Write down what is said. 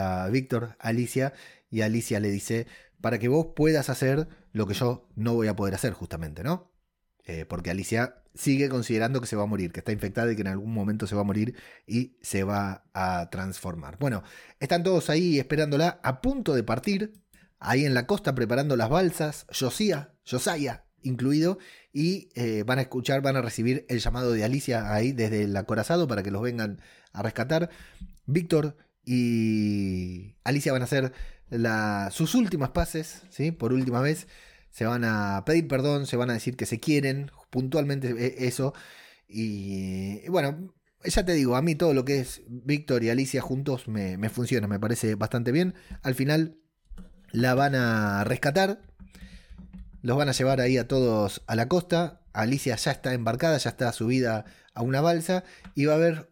Víctor a Alicia y Alicia le dice: Para que vos puedas hacer lo que yo no voy a poder hacer, justamente, ¿no? Eh, porque Alicia sigue considerando que se va a morir, que está infectada y que en algún momento se va a morir y se va a transformar. Bueno, están todos ahí esperándola, a punto de partir, ahí en la costa preparando las balsas. Josía, Josaya incluido y eh, van a escuchar, van a recibir el llamado de Alicia ahí desde el acorazado para que los vengan a rescatar. Víctor y Alicia van a hacer la, sus últimas pases, ¿sí? por última vez. Se van a pedir perdón, se van a decir que se quieren puntualmente eso. Y, y bueno, ya te digo, a mí todo lo que es Víctor y Alicia juntos me, me funciona, me parece bastante bien. Al final la van a rescatar. Los van a llevar ahí a todos a la costa. Alicia ya está embarcada, ya está subida a una balsa. Y va a haber